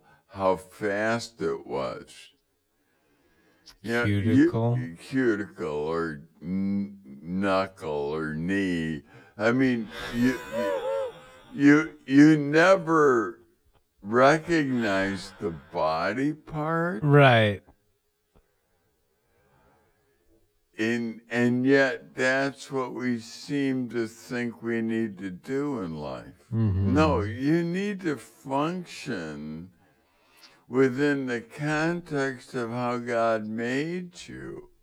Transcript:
how fast it was. You cuticle? Know, you, cuticle or knuckle or knee. I mean, you, you you you never recognize the body part. Right. In, and yet that's what we seem to think we need to do in life mm-hmm. no you need to function within the context of how God made you